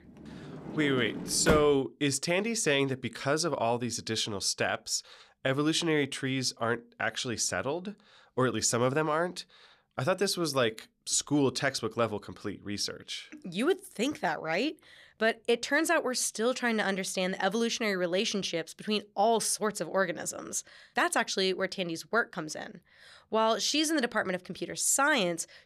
Wait, wait, wait, so is Tandy saying that because of all these additional steps, evolutionary trees aren't actually settled, or at least some of them aren't? I thought this was like school textbook level complete research. You would think that, right? But it turns out we're still trying to understand the evolutionary relationships between all sorts of organisms. That's actually where Tandy's work comes in. While she's in the Department of Computer Science,